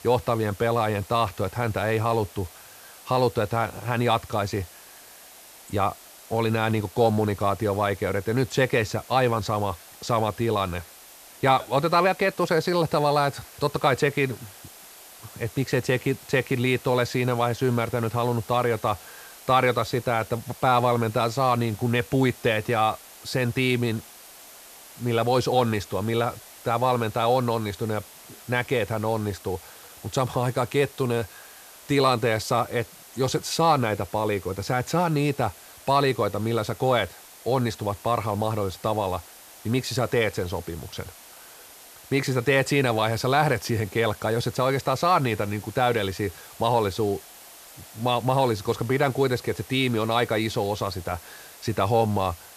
johtavien pelaajien tahto, että häntä ei haluttu, haluttu että hän, jatkaisi ja oli nämä niin kuin kommunikaatiovaikeudet ja nyt sekeissä aivan sama, sama, tilanne. Ja otetaan vielä kettuseen sillä tavalla, että totta kai tsekin, että miksei tsekin ole siinä vaiheessa ymmärtänyt, halunnut tarjota tarjota sitä, että päävalmentaja saa niin kuin ne puitteet ja sen tiimin, millä voisi onnistua, millä tämä valmentaja on onnistunut ja näkee, että hän onnistuu, mutta samaan aika kettunen tilanteessa, että jos et saa näitä palikoita, sä et saa niitä palikoita, millä sä koet onnistuvat parhaalla mahdollisella tavalla, niin miksi sä teet sen sopimuksen? Miksi sä teet siinä vaiheessa, lähdet siihen kelkkaan, jos et sä oikeastaan saa niitä niin kuin täydellisiä mahdollisuuksia? ma- koska pidän kuitenkin, että se tiimi on aika iso osa sitä, sitä hommaa.